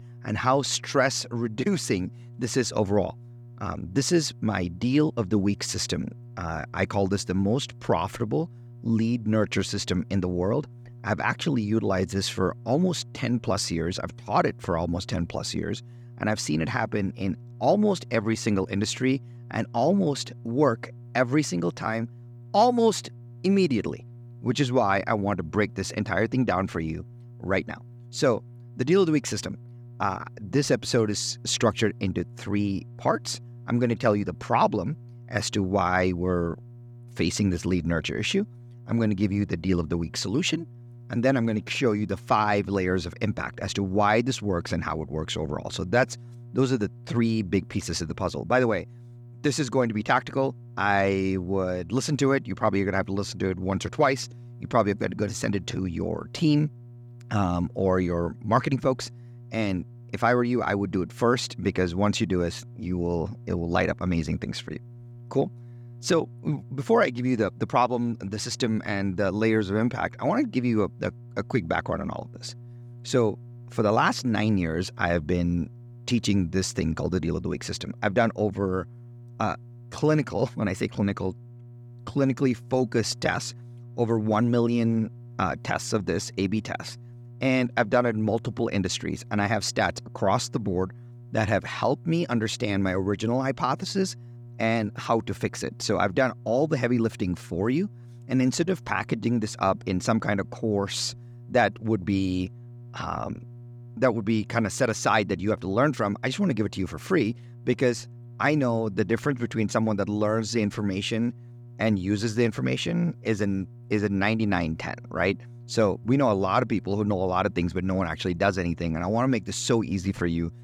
and how stress reducing this is overall. Um, this is my deal of the week system. Uh, I call this the most profitable lead nurture system in the world. I've actually utilized this for almost 10 plus years. I've taught it for almost 10 plus years, and I've seen it happen in almost every single industry. And almost work every single time, almost immediately, which is why I want to break this entire thing down for you right now. So, the deal of the week system. Uh, this episode is structured into three parts. I'm going to tell you the problem as to why we're facing this lead nurture issue. I'm going to give you the deal of the week solution, and then I'm going to show you the five layers of impact as to why this works and how it works overall. So, that's those are the three big pieces of the puzzle. By the way this is going to be tactical, I would listen to it. You probably are going to have to listen to it once or twice. You probably have got to go to send it to your team um, or your marketing folks. And if I were you, I would do it first because once you do this, you will, it will light up amazing things for you. Cool. So before I give you the the problem, the system and the layers of impact, I want to give you a, a, a quick background on all of this. So for the last nine years, I have been teaching this thing called the deal of the week system. I've done over uh, clinical when i say clinical clinically focused tests over 1 million uh, tests of this a b test and i've done it in multiple industries and i have stats across the board that have helped me understand my original hypothesis and how to fix it so i've done all the heavy lifting for you and instead of packaging this up in some kind of course that would be um, that would be kind of set aside that you have to learn from i just want to give it to you for free because I know the difference between someone that learns the information and uses the information is an, is a 9910, right? So we know a lot of people who know a lot of things, but no one actually does anything. And I want to make this so easy for you